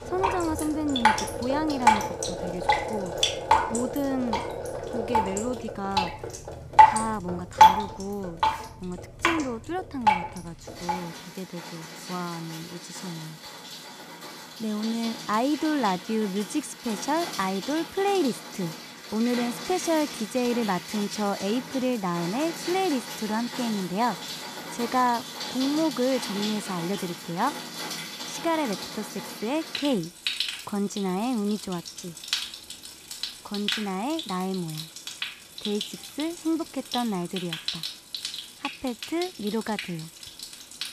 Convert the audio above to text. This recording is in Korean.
선우정아 선배님의 또, 고향이라는 곡도 되게 좋고, 모든 곡의 멜로디가 다 뭔가 다르고, 뭔가 특징도 뚜렷한 것 같아가지고, 되게 되게 좋아하는 뮤지션입니다. 네 오늘 아이돌 라디오 뮤직 스페셜 아이돌 플레이리스트 오늘은 스페셜 DJ를 맡은 저 에이프릴 나은의 플레이리스트로 함께 했는데요 제가 곡목을 정리해서 알려드릴게요 시가렛 애프터섹스의 K 권진아의 운이 좋았지 권진아의 나의 모양 데이식스 행복했던 날들이었다 하펠트 위로가 돼요